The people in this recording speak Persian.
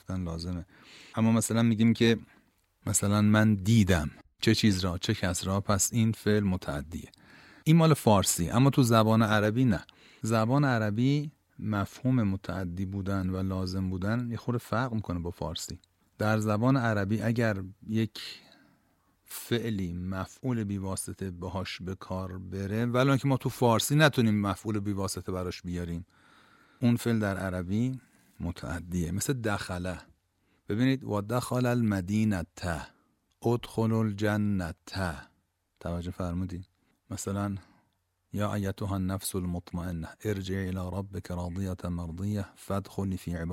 لازمه اما مثلا میگیم که مثلا من دیدم چه چیز را چه کس را پس این فعل متعدیه این مال فارسی اما تو زبان عربی نه زبان عربی مفهوم متعدی بودن و لازم بودن یه خور فرق میکنه با فارسی در زبان عربی اگر یک فعلی مفعول بیواسطه بهاش به کار بره ولی که ما تو فارسی نتونیم مفعول بیواسطه براش بیاریم اون فعل در عربی متعدیه مثل دخله ببینید و دخل المدینته ادخل الجنته توجه فرمودین. مثلا یا ایتها النفس المطمئنه ارجع الى ربك راضیه مرضیه فدخلی فی